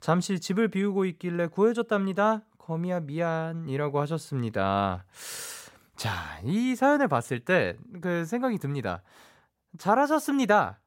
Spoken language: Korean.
잠시 집을 비우고 있길래 구해줬답니다. 거미야, 미안. 이라고 하셨습니다. 자, 이 사연을 봤을 때, 그 생각이 듭니다. 잘하셨습니다.